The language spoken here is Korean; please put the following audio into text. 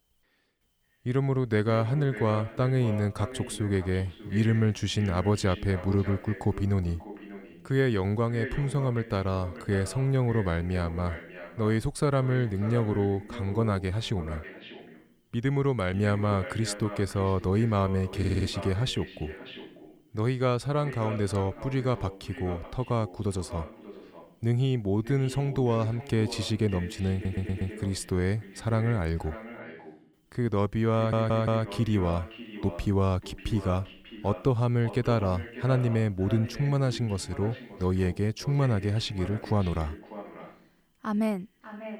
이름으로 내가 하늘과 땅에 있는 각 족속에게 이름을 주신 아버지 앞에 무릎을 꿇고 비노니, 그의 영광의 풍성함을 따라 그의 성령으로 말미암아 너희 속 사람을 능력으로 강건하게 하시오며, 믿음으로 말미암아 그리스도께서 너희 마음에 계시게 하시옵고, 너희가 사랑 가운데서 뿌리가 박히고 터가 굳어져서 능히 모든 성도와 함께 지식에 넘치는 그리스도의 사랑을 알고, 그 너비와 길이와 높이와 깊이가 어떠함을 깨달아 하나님의 모든 충만하신 것으로 너희에게 충만하게 하시기를 구하노라. 아멘.